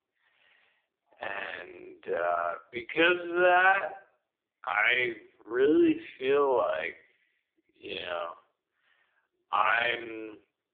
and uh, because of that i really feel like you know i'm